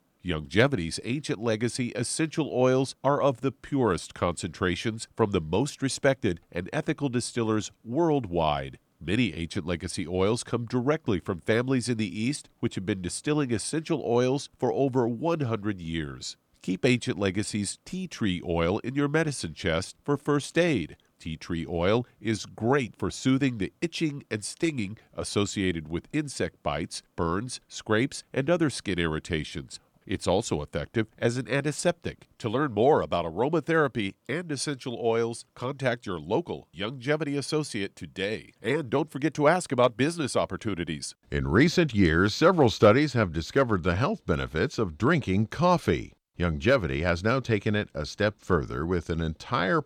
Longevity's ancient legacy, essential oils, are of the purest concentrations from the most respected and ethical distillers worldwide. Many Ancient Legacy oils come directly from families in the East which have been distilling essential oils for over 100 years. Keep Ancient Legacy's tea tree oil in your medicine chest for first aid. Tea tree oil is great for soothing the itching and stinging associated with insect bites, burns, scrapes, and other skin irritations. It's also effective as an antiseptic. To learn more about aromatherapy and essential oils, contact your local longevity associate today. And don't forget to ask about business opportunities. In recent years, several studies have discovered the health benefits of drinking coffee. Longevity has now taken it a step further with an entire